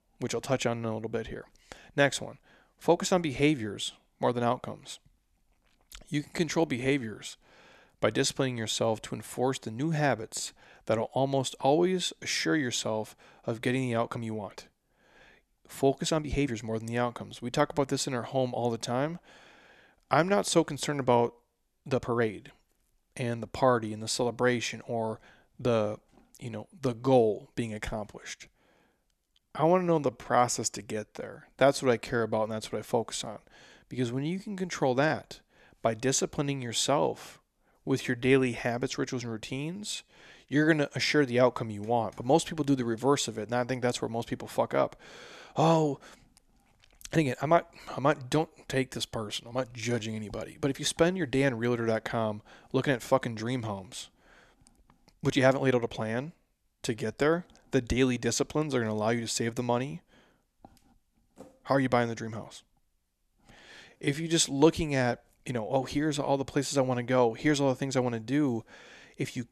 which I'll touch on in a little bit here. Next one focus on behaviors more than outcomes. You can control behaviors by disciplining yourself to enforce the new habits that will almost always assure yourself of getting the outcome you want. Focus on behaviors more than the outcomes. We talk about this in our home all the time. I'm not so concerned about the parade and the party and the celebration or the, you know, the goal being accomplished. I want to know the process to get there. That's what I care about and that's what I focus on. Because when you can control that by disciplining yourself with your daily habits, rituals, and routines, you're going to assure the outcome you want. But most people do the reverse of it, and I think that's where most people fuck up. Oh, hang it I might, I might, don't take this person. I'm not judging anybody. But if you spend your day on realtor.com looking at fucking dream homes, but you haven't laid out a plan to get there, the daily disciplines are gonna allow you to save the money. How are you buying the dream house? If you're just looking at, you know, oh, here's all the places I wanna go, here's all the things I wanna do. If you